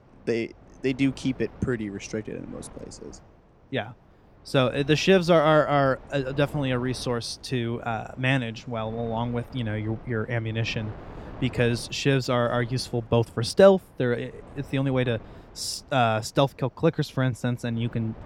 they they do keep it pretty restricted in most places. Yeah, so the shivs are, are, are definitely a resource to uh, manage well, along with you know your, your ammunition, because shivs are, are useful both for stealth. they it's the only way to uh, stealth kill clickers, for instance, and you can